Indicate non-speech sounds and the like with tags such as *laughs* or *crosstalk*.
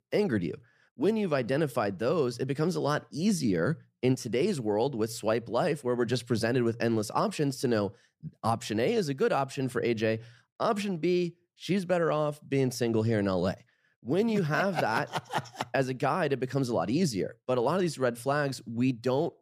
angered you. When you've identified those, it becomes a lot easier. In today's world with swipe life, where we're just presented with endless options, to know option A is a good option for AJ. Option B, she's better off being single here in LA. When you have that *laughs* as a guide, it becomes a lot easier. But a lot of these red flags, we don't